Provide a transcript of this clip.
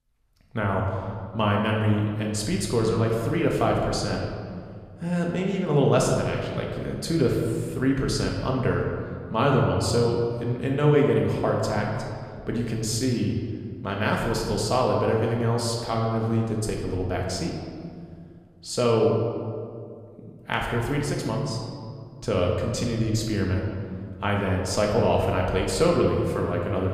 Now, my memory and speed scores are like three to five percent uh, maybe even a little less than that actually like uh, two to three percent under my other one so in in no way getting hard tacked but you can see my math was still solid but everything else cognitively did take a little back seat so after three to six months to continue the experiment i then cycled off and i played soberly for like another